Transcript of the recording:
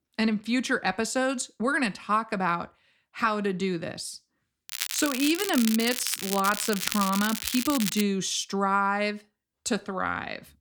And in future episodes, we're going to talk about how to do this. So, even amidst lots of trauma, people do strive to thrive.